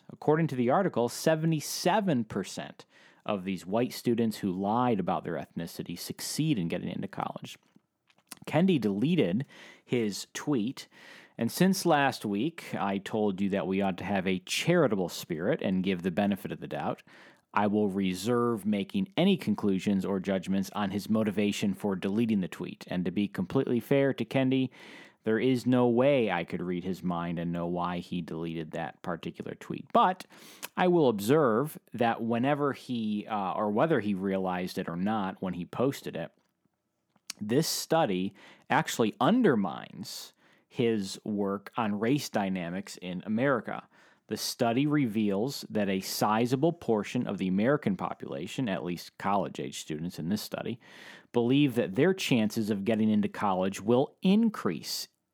According to the article, 77% of these white students who lied about their ethnicity succeed in getting into college. Kendi deleted his tweet. And since last week I told you that we ought to have a charitable spirit and give the benefit of the doubt, I will reserve making any conclusions or judgments on his motivation for deleting the tweet. And to be completely fair to Kendi, there is no way I could read his mind and know why he deleted that particular tweet. But I will observe that whenever he, uh, or whether he realized it or not when he posted it, this study actually undermines. His work on race dynamics in America. The study reveals that a sizable portion of the American population, at least college age students in this study, believe that their chances of getting into college will increase